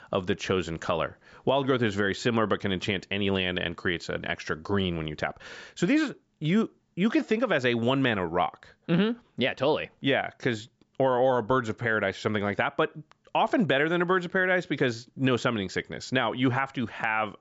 of the chosen color. Wild Growth is very similar, but can enchant any land and creates an extra green when you tap. So these are you you can think of as a one mana rock. Mm-hmm. Yeah, totally. Yeah, because or or a Birds of Paradise or something like that, but. Often better than a Birds of Paradise because no summoning sickness. Now you have to have